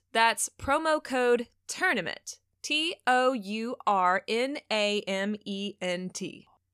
That's promo code tournament t-o-u-r-n-a-m-e-n-t